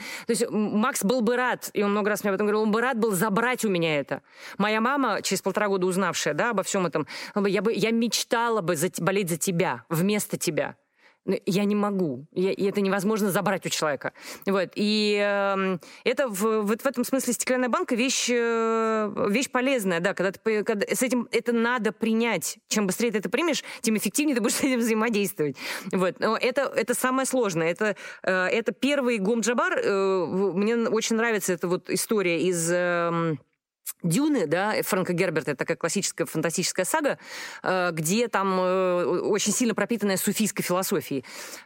То есть Макс был бы рад, и он много раз мне об этом говорил, он бы рад был забрать у меня это. Моя мама, через полтора года узнавшая да, обо всем этом, бы, я, бы, я мечтала бы болеть за тебя вместо тебя. Я не могу, Я, это невозможно забрать у человека. Вот и э, это в, в в этом смысле стеклянная банка вещь вещь полезная, да. Когда ты когда, с этим это надо принять, чем быстрее ты это примешь, тем эффективнее ты будешь с этим взаимодействовать. Вот. Но это это самое сложное. Это э, это первый гомджабар. Э, э, мне очень нравится эта вот история из э, Дюны, да, Фрэнка Герберта, это такая классическая фантастическая сага, где там очень сильно пропитанная суфийской философией.